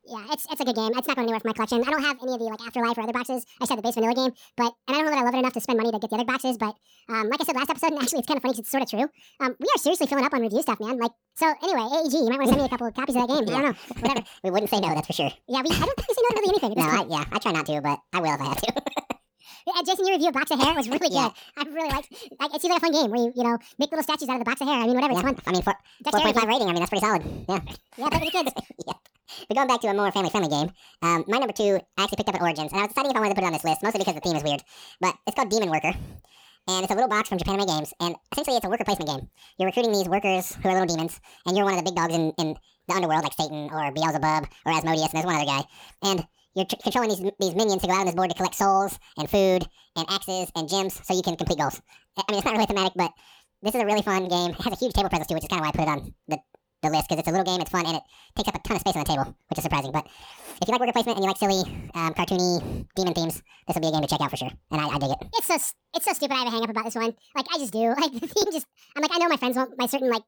Yeah, it's it's a good game. It's not going anywhere for my collection. I don't have any of the like afterlife or other boxes. I just have the base vanilla game, but and I don't know that I love it enough to spend money to get the other boxes, but um like I said last episode and actually it's kind of funny cuz it's sort of true. Um we are seriously filling up on review stuff, man. Like so anyway, AEG, you might want to send me a couple of copies of that game. yeah. I don't know. Whatever. we wouldn't say no, that's for sure. Yeah, we I don't think we say no to really anything at this no, point. I, yeah. I try not to, but I will if I have to. Jason, your review of Box of Hair was really good. yeah. I really liked I it seems like a fun game where you, you know, make little statues out of the box of hair. I mean, whatever. It's yeah. fun. I mean, for Dexterity 4.5 game. rating, I mean, that's pretty solid. Yeah. Yeah, play it with your kids. yeah, but going back to a more family friendly game, um, my number two, I actually picked up at Origins, and I was deciding if I wanted to put it on this list, mostly because the theme is weird, but it's called Demon Worker, and it's a little box from Japanime Games, and essentially it's a worker placement game. You're recruiting these workers who are little demons, and you're one of the big dogs in in. The underworld, like Satan or Beelzebub or Asmodeus, and there's one other guy, and you're tr- controlling these these minions to go out on this board to collect souls and food and axes and gems so you can complete goals. I mean, it's not really a thematic, but this is a really fun game. It has a huge table presence too, which is kind of why I put it on the the list because it's a little game, it's fun, and it takes up a ton of space on the table. Which is surprising. But if you like worker placement and you like silly, um, cartoony demon themes, this would be a game to check out for sure. And I, I dig it. It's so, it's so stupid. I have a hang up about this one. Like, I just do. Like, the theme just, I'm like, I know my friends won't, my certain, like,